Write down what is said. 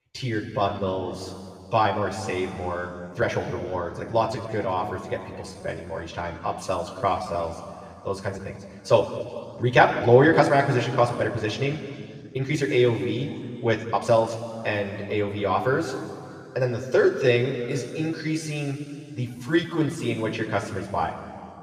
tiered bundles buy more save more threshold rewards like lots of good offers to get people spending more each time upsells cross sells those kinds of things so recap lower your customer acquisition costs with better positioning increase your aov with upsells and aov offers and then the third thing is increasing the frequency in which your customers buy